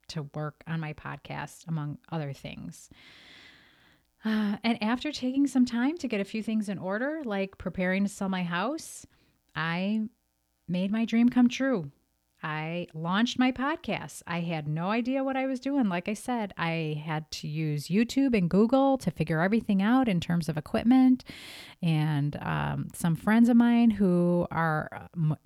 to work on my podcast, among other things. Uh, and after taking some time to get a few things in order, like preparing to sell my house, I made my dream come true. I launched my podcast. I had no idea what I was doing. Like I said, I had to use YouTube and Google to figure everything out in terms of equipment. And um, some friends of mine who are